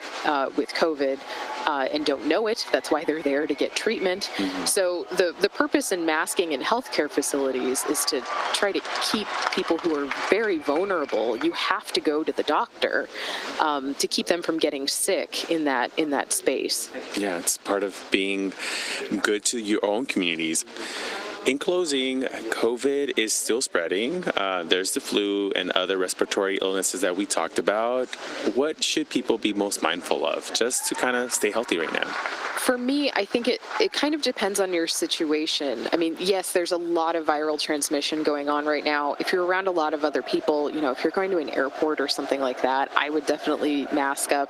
uh, with COVID uh, and don't know it. That's why they're there to get treatment. Mm-hmm. So the the purpose in masking in healthcare facilities is to try to keep people who are very vulnerable. You have to go to the doctor. Um, to keep them from getting sick in that in that space. Yeah, it's part of being good to your own communities. In closing, COVID is still spreading. Uh, there's the flu and other respiratory illnesses that we talked about. What should people be most mindful of, just to kind of stay healthy right now? For me, I think it it kind of depends on your situation. I mean, yes, there's a lot of viral transmission going on right now. If you're around a lot of other people, you know, if you're going to an airport or something like that, I would definitely mask